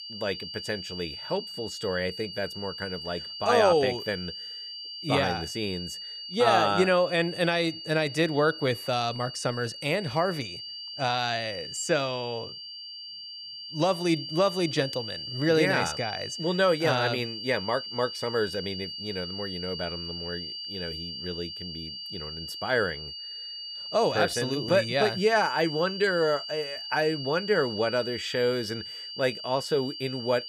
like a potentially helpful story i think that's more kind of like biopic oh, than behind yeah. the scenes yeah uh, you know and and i and i did work with uh Mark Summers and Harvey uh so lovely lovely gentlemen really yeah. nice guys well no yeah uh, i mean yeah mark mark summers i mean if you know the more you know about him the more you, you know he really can be you know an inspiring oh person. absolutely but yeah. but yeah i wonder I, I wonder what other shows and like also in what